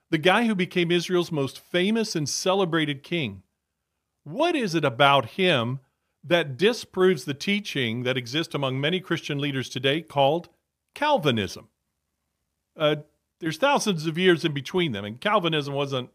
the guy who became israel's most famous and celebrated king what is it about him that disproves the teaching that exists among many christian leaders today called calvinism uh, there's thousands of years in between them and calvinism wasn't